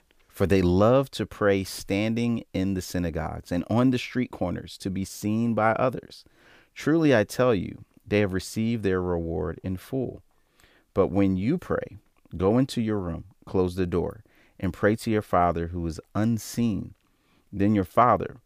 For they love to pray standing in the synagogues and on the street corners to be seen by others. Truly, I tell you, they have received their reward in full. But when you pray, go into your room, close the door, and pray to your Father who is unseen. Then your Father